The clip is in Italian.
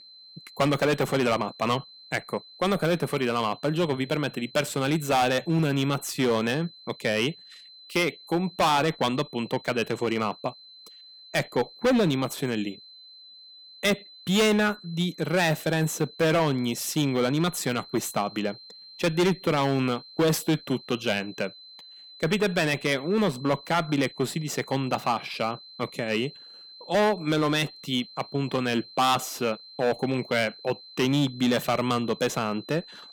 Quando cadete fuori dalla mappa, no? Ecco, quando cadete fuori dalla mappa, il gioco vi permette di personalizzare un'animazione, ok? Che compare quando, appunto, cadete fuori mappa. Ecco, quell'animazione lì è piena di reference per ogni singola animazione acquistabile. C'è addirittura un Questo è tutto, gente. Capite bene che uno sbloccabile così di seconda fascia, ok? O me lo metti appunto nel pass o comunque ottenibile farmando pesante,